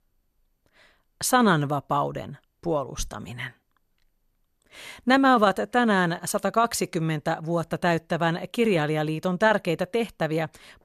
Sananvapauden puolustaminen. Nämä ovat tänään 120 vuotta täyttävän kirjailijaliiton tärkeitä tehtäviä